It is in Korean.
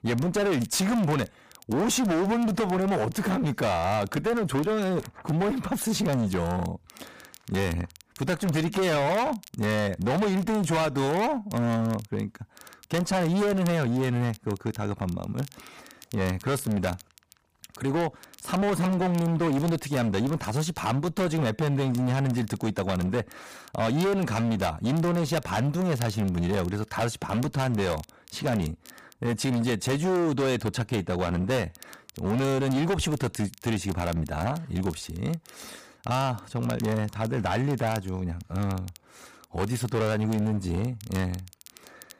예, 문자를 지금 보내, 55분부터 보내면 어떡합니까? 그때는 조정현의 굿모닝 팝스 시간이죠. 예. 부탁 좀 드릴게요. 예. 너무 1등이 좋아도, 어, 그러니까. 괜찮아 이해는 해요. 이해는 해. 그, 그 다급한 마음을. 예. 그렇습니다. 그리고 3530 님도 이분도 특이합니다. 이분 5시 반부터 지금 f m 댕진이 하는지를 듣고 있다고 하는데, 어, 이해는 갑니다. 인도네시아 반둥에 사시는 분이래요. 그래서 5시 반부터 한대요. 시간이. 예, 지금 이제 제주도에 도착해 있다고 하는데, 오늘은 7시부터 드, 들으시기 바랍니다. 7시. 아, 정말 예. 다들 난리다 아주 그냥. 어. 어디서 돌아다니고 있는지. 예.